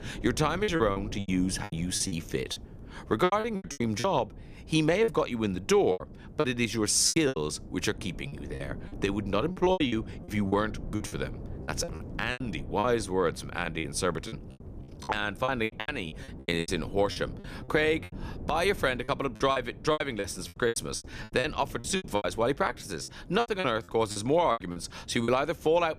Your time is your own to use how you see fit. Regarding your dream job, he may have got you in the door, but it is your skills which are keeping you there. They would not employ you if you weren't good for them. That's an Andy. Wise words from Andy and Surbiton and finally annie is in horsham craig buy your friend a couple of drive- driving lessons for christmas then offer to supervise while he practices nothing on earth causes more arguments so you will either fall